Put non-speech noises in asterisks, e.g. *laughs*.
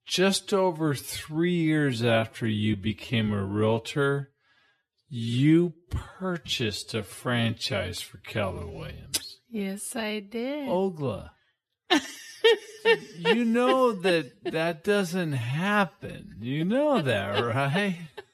just over three years after you became a realtor you purchased a franchise for keller williams yes i did ogla *laughs* you know that that doesn't happen you know that right